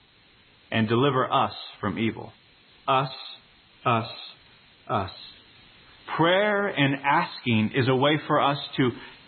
and deliver us from evil. Us, us, us. Prayer and asking is a way for us to